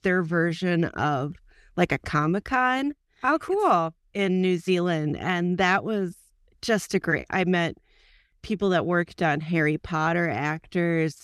version of like a comic-con how cool in new zealand and that was just a great i met people that worked on harry potter actors